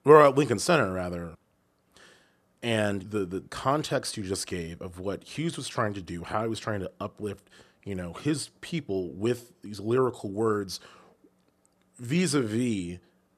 or at Lincoln Center, rather, and the the context you just gave of what Hughes was trying to do, how he was trying to uplift, you know, his people with these lyrical words